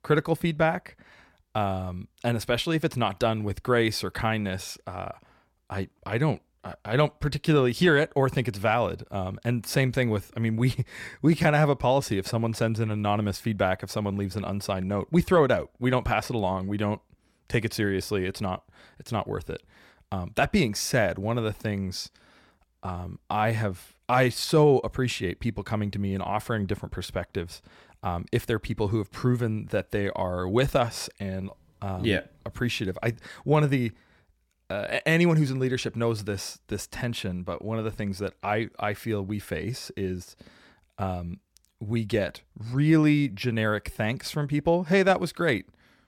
critical feedback, um, and especially if it's not done with grace or kindness, uh, i I don't I don't particularly hear it or think it's valid. Um, and same thing with I mean we we kind of have a policy if someone sends an anonymous feedback if someone leaves an unsigned note, we throw it out. We don't pass it along. We don't take it seriously. it's not it's not worth it. Um, that being said, one of the things, um, I have, I so appreciate people coming to me and offering different perspectives um, if they're people who have proven that they are with us and um, yeah. appreciative. I, one of the, uh, anyone who's in leadership knows this, this tension, but one of the things that I, I feel we face is um, we get really generic thanks from people. Hey, that was great.